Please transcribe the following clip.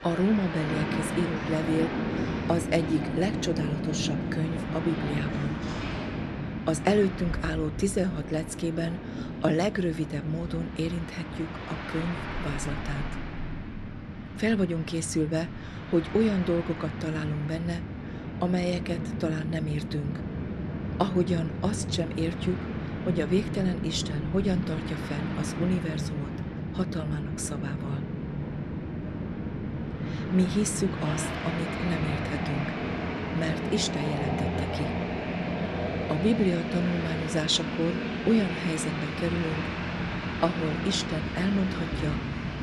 A Róma beliekhez írott levél az egyik legcsodálatosabb könyv a Bibliában. Az előttünk álló 16 leckében a legrövidebb módon érinthetjük a könyv vázlatát. Fel vagyunk készülve, hogy olyan dolgokat találunk benne, amelyeket talán nem értünk. Ahogyan azt sem értjük, hogy a végtelen Isten hogyan tartja fenn az univerzumot hatalmának szavával. Mi hisszük azt, amit nem érthetünk, mert Isten jelentette ki. A Biblia tanulmányozásakor olyan helyzetbe kerülünk, ahol Isten elmondhatja